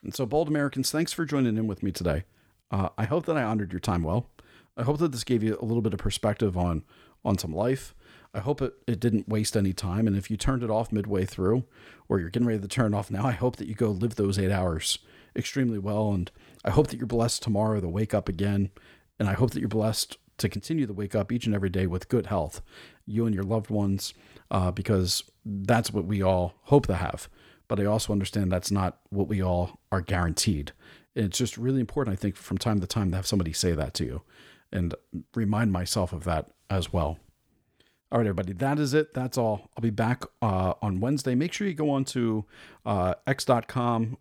and so bold americans thanks for joining in with me today uh, i hope that i honored your time well i hope that this gave you a little bit of perspective on on some life i hope it, it didn't waste any time and if you turned it off midway through or you're getting ready to turn it off now i hope that you go live those eight hours extremely well and i hope that you're blessed tomorrow to wake up again and i hope that you're blessed to continue to wake up each and every day with good health you and your loved ones uh, because that's what we all hope to have but I also understand that's not what we all are guaranteed. And it's just really important, I think, from time to time to have somebody say that to you and remind myself of that as well. All right, everybody. That is it. That's all. I'll be back uh, on Wednesday. Make sure you go on to uh, x.com